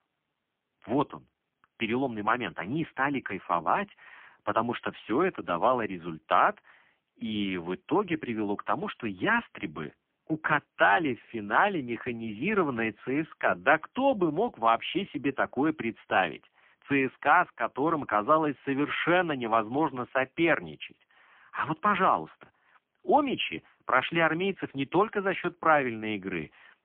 Вот он, переломный момент. Они стали кайфовать, потому что все это давало результат. И в итоге привело к тому, что ястребы укатали в финале механизированные ЦСК. Да кто бы мог вообще себе такое представить? ЦСК, с которым казалось совершенно невозможно соперничать. А вот, пожалуйста, Омичи прошли армейцев не только за счет правильной игры,